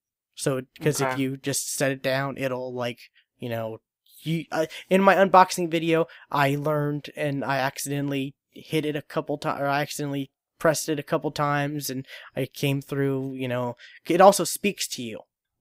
so cuz okay. if you just set it down it'll like you know you uh, In my unboxing video, I learned, and I accidentally hit it a couple times, to- or I accidentally pressed it a couple times, and I came through. You know, it also speaks to you.